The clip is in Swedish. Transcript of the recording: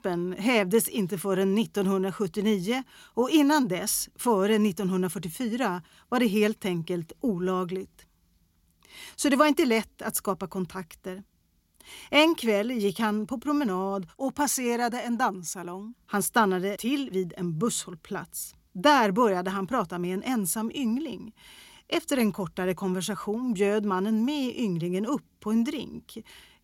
hävdes inte före 1979. och Innan dess, före 1944, var det helt enkelt olagligt. Så Det var inte lätt att skapa kontakter. En kväll gick han på promenad och passerade en danssalong. Han stannade till vid en busshållplats. Där började han prata med en ensam yngling. Efter en kortare konversation bjöd mannen med ynglingen upp på en drink.